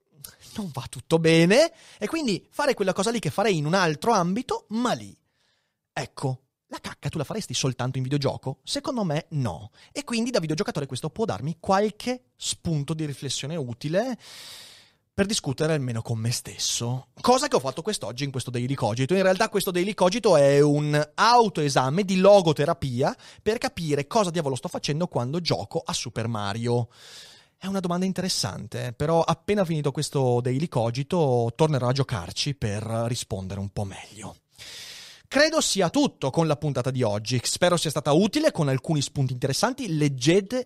Non va tutto bene e quindi fare quella cosa lì che farei in un altro ambito, ma lì... Ecco, la cacca tu la faresti soltanto in videogioco? Secondo me no. E quindi da videogiocatore questo può darmi qualche spunto di riflessione utile per discutere almeno con me stesso. Cosa che ho fatto quest'oggi in questo Daily Cogito? In realtà questo Daily Cogito è un autoesame di logoterapia per capire cosa diavolo sto facendo quando gioco a Super Mario. È una domanda interessante. Però, appena finito questo daily cogito, tornerò a giocarci per rispondere un po' meglio. Credo sia tutto con la puntata di oggi. Spero sia stata utile, con alcuni spunti interessanti. Leggete